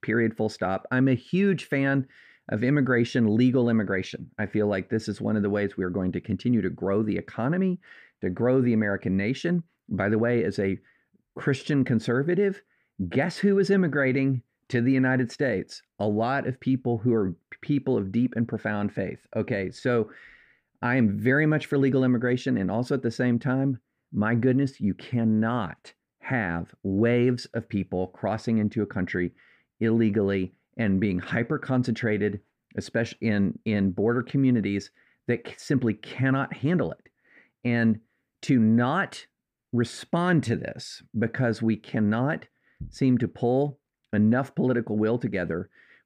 period, full stop. I'm a huge fan of immigration, legal immigration. I feel like this is one of the ways we are going to continue to grow the economy, to grow the American nation. By the way, as a Christian conservative, guess who is immigrating? To the United States, a lot of people who are people of deep and profound faith. Okay, so I am very much for legal immigration. And also at the same time, my goodness, you cannot have waves of people crossing into a country illegally and being hyper concentrated, especially in, in border communities that simply cannot handle it. And to not respond to this, because we cannot seem to pull. Enough political will together,